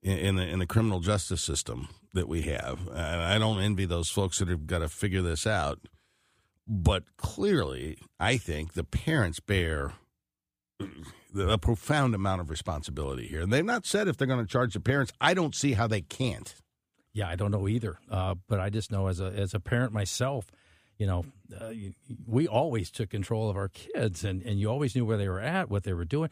in, in the in the criminal justice system that we have? And I don't envy those folks that have got to figure this out but clearly i think the parents bear a profound amount of responsibility here and they've not said if they're going to charge the parents i don't see how they can't yeah i don't know either uh, but i just know as a as a parent myself you know uh, we always took control of our kids and, and you always knew where they were at what they were